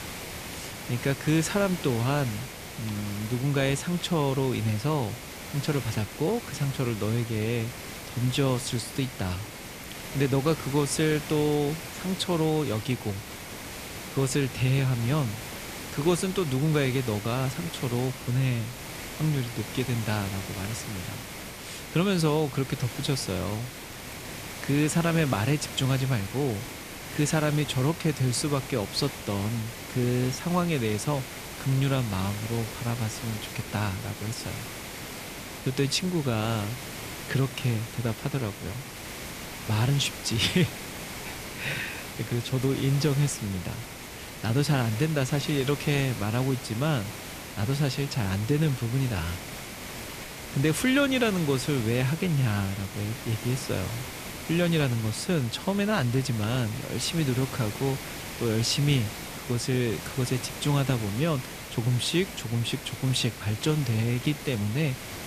그러니까 그 사람 또한, 음, 누군가의 상처로 인해서 상처를 받았고 그 상처를 너에게 던졌을 수도 있다. 근데 너가 그것을 또 상처로 여기고 그것을 대해하면 그것은 또 누군가에게 너가 상처로 보내 확률이 높게 된다 라고 말했습니다. 그러면서 그렇게 덧붙였어요. 그 사람의 말에 집중하지 말고 그 사람이 저렇게 될 수밖에 없었던 그 상황에 대해서 극률한 마음으로 바라봤으면 좋겠다 라고 했어요. 그랬더니 친구가 그렇게 대답하더라고요. 말은 쉽지. 그래서 저도 인정했습니다. 나도 잘안 된다. 사실 이렇게 말하고 있지만 나도 사실 잘안 되는 부분이다. 근데 훈련이라는 것을 왜 하겠냐라고 얘기했어요. 훈련이라는 것은 처음에는 안 되지만 열심히 노력하고 또 열심히 그것을, 그것에 집중하다 보면 조금씩, 조금씩, 조금씩 발전되기 때문에